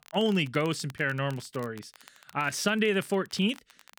only ghosts and paranormal stories. Uh, Sunday, the 14th,